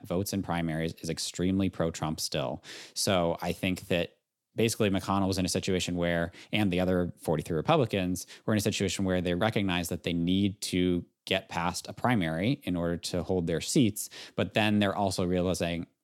votes in primaries is extremely pro Trump still. So I think that basically McConnell was in a situation where, and the other 43 Republicans were in a situation where they recognized that they need to. Get past a primary in order to hold their seats. But then they're also realizing,